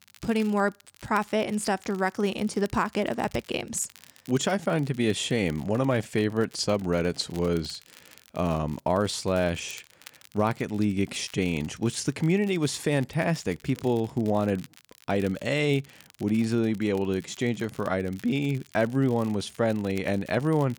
putting more profit and stuff directly into the pocket of Epic Games. Which I find to be a shame. One of my favorite subreddits was. Um, r slash Rocket League Exchange, which the community was fantastic. People who wanted item A would easily be able to exchange it for item B. Everyone was friendly, and everyone